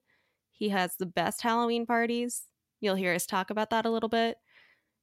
He has the best Halloween parties. You'll hear us talk about that a little bit.